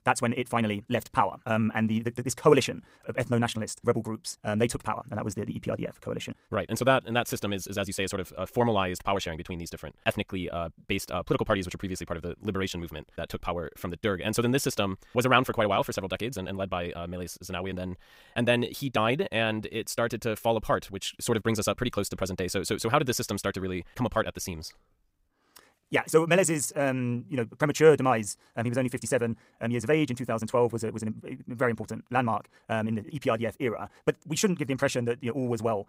that 's when it finally left power um, and the, the, the this coalition of ethno nationalist rebel groups um, they took power, and that was the the EPRDF coalition right and so that and that system is is as you say a sort of a formalized power sharing between these different ethnically uh, based uh, political parties which were previously part of the liberation movement that took power from the derg and so then this system was around for quite a while for several decades and, and led by uh, mele zanawi and then and then he died, and it started to fall apart, which sort of brings us up pretty close to present day. So, so, so, how did this system start to really come apart at the seams? Yeah. So Meles um, you know, premature demise. Um, he was only fifty-seven. Um, years of age in 2012 was a was an, a very important landmark um, in the EPRDF era. But we shouldn't give the impression that you know, all was well